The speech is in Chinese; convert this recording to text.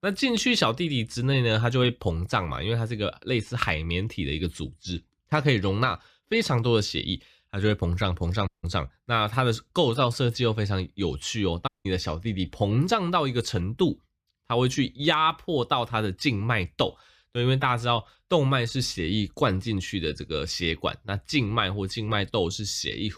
那进去小弟弟之内呢，它就会膨胀嘛，因为它是一个类似海绵体的一个组织。它可以容纳非常多的血液，它就会膨胀、膨胀膨胀。那它的构造设计又非常有趣哦。当你的小弟弟膨胀到一个程度，它会去压迫到它的静脉窦，对，因为大家知道动脉是血液灌进去的这个血管，那静脉或静脉窦是血液